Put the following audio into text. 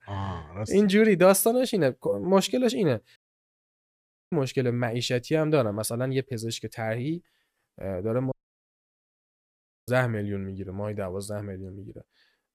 جوری داستانش اینه مشکلش اینه مشکل معیشتی هم دارن مثلا یه پزشک طرحی داره ماهی 11 میلیون میگیره ماهی 12 میلیون میگیره